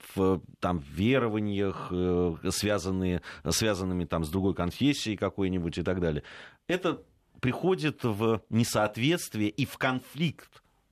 в, там, в верованиях, связанные, связанными там, с другой конфессией какой-нибудь и так далее, это приходит в несоответствие и в конфликт